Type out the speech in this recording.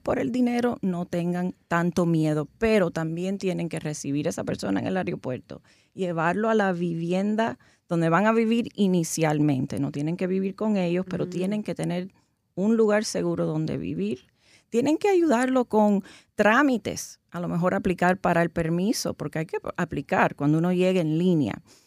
por el dinero, no tengan tanto miedo, pero también tienen que recibir a esa persona en el aeropuerto, llevarlo a la vivienda donde van a vivir inicialmente. No tienen que vivir con ellos, pero mm-hmm. tienen que tener un lugar seguro donde vivir. Tienen que ayudarlo con trámites, a lo mejor aplicar para el permiso, porque hay que aplicar cuando uno llegue en línea